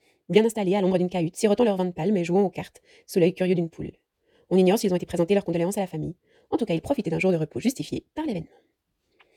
bien installés à l'ombre d'une cahute, sirotant leur vin de palme et jouant aux cartes sous l'œil curieux d'une poule. On ignore s'ils ont été présentés leurs condoléances à la famille. En tout cas, ils profitaient d'un jour de repos justifié par l'événement.